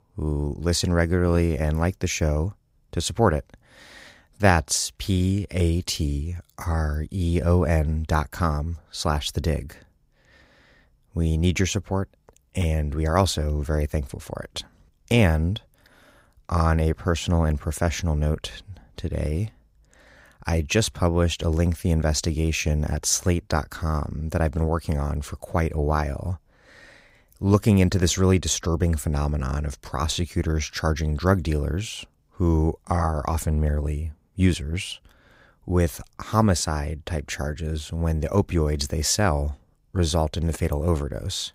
who listen regularly and like the show to support it. That's P A T R E O N dot com slash the dig. We need your support and we are also very thankful for it. And on a personal and professional note today, I just published a lengthy investigation at slate.com that I've been working on for quite a while, looking into this really disturbing phenomenon of prosecutors charging drug dealers, who are often merely users, with homicide-type charges when the opioids they sell result in a fatal overdose.